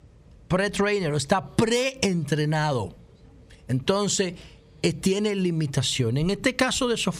pre-trainer está pre-entrenado entonces tiene limitaciones, en este caso de